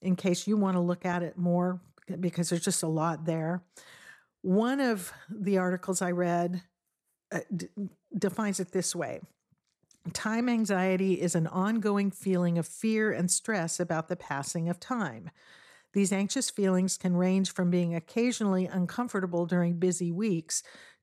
in case you want to look at it more, because there's just a lot there. One of the articles I read uh, d- defines it this way Time anxiety is an ongoing feeling of fear and stress about the passing of time. These anxious feelings can range from being occasionally uncomfortable during busy weeks